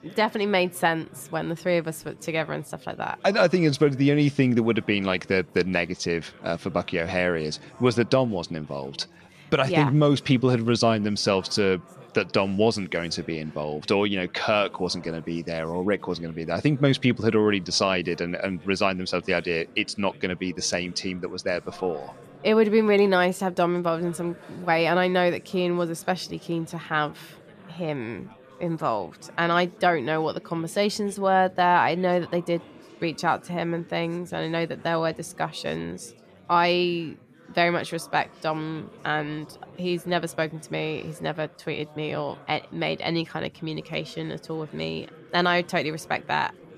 definitely made sense when the three of us were together and stuff like that i, I think it's suppose the only thing that would have been like the the negative uh, for bucky o'hare is was that Dom wasn't involved but I yeah. think most people had resigned themselves to that Dom wasn't going to be involved, or, you know, Kirk wasn't going to be there, or Rick wasn't going to be there. I think most people had already decided and, and resigned themselves to the idea it's not going to be the same team that was there before. It would have been really nice to have Dom involved in some way. And I know that Keen was especially keen to have him involved. And I don't know what the conversations were there. I know that they did reach out to him and things, and I know that there were discussions. I. Very much respect, Dom, and he's never spoken to me. He's never tweeted me or made any kind of communication at all with me. And I totally respect that.